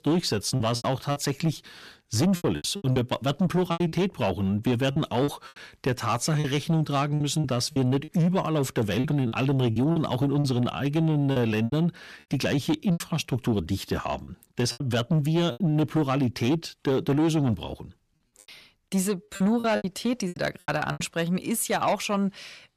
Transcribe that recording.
durchsetzen, was auch tatsächlich. Sinnvoll ist. Und wir werden Pluralität brauchen. Wir werden auch der Tatsache Rechnung tragen müssen, dass wir nicht überall auf der Welt und in allen Regionen, auch in unseren eigenen Ländern, die gleiche Infrastrukturdichte haben. Deshalb werden wir eine Pluralität der, der Lösungen brauchen. Diese Pluralität, die Sie da gerade ansprechen, ist ja auch schon